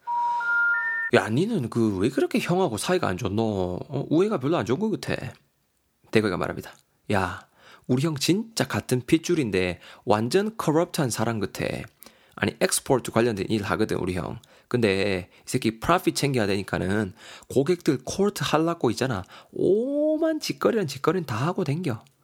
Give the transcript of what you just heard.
야, 니는, 그, 왜 그렇게 형하고 사이가 안 좋노? 어, 우애가 별로 안 좋은 것 같아. 대거이가 말합니다. 야, 우리 형 진짜 같은 핏줄인데, 완전 커럽트한 사람 같아. 아니, 엑스포트 관련된 일 하거든, 우리 형. 근데, 이 새끼, 프라핏 챙겨야 되니까는, 고객들 콜트 할라고 있잖아. 오만 짓거리는 짓거리는 다 하고 댕겨.